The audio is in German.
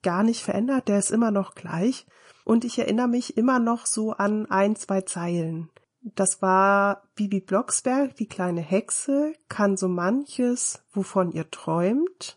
gar nicht verändert. Der ist immer noch gleich. Und ich erinnere mich immer noch so an ein, zwei Zeilen. Das war Bibi Blocksberg, die kleine Hexe kann so manches, wovon ihr träumt.